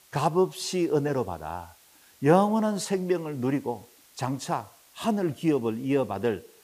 값없이 은혜로 받아 영원한 생명을 누리고 장차 하늘 기업을 이어받을